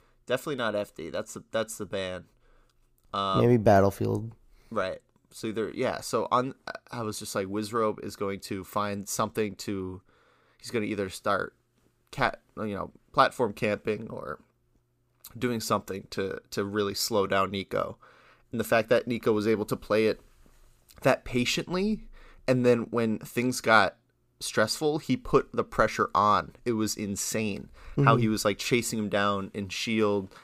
definitely not FD. That's the that's the ban. Um, maybe Battlefield, right? so either yeah so on i was just like wizrobe is going to find something to he's going to either start cat you know platform camping or doing something to to really slow down nico and the fact that nico was able to play it that patiently and then when things got stressful he put the pressure on it was insane mm-hmm. how he was like chasing him down in shield